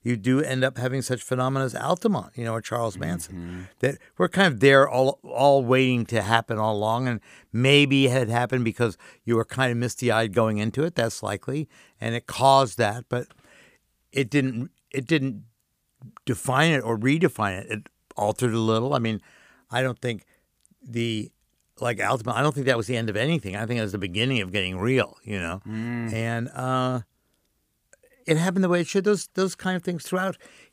you do end up having such phenomena as altamont you know or charles manson mm-hmm. that we're kind of there all, all waiting to happen all along and maybe it had happened because you were kind of misty eyed going into it that's likely and it caused that but it didn't it didn't define it or redefine it it altered a little i mean i don't think the like altamont i don't think that was the end of anything i think it was the beginning of getting real you know mm. and uh it happened the way it should. Those, those kind of things throughout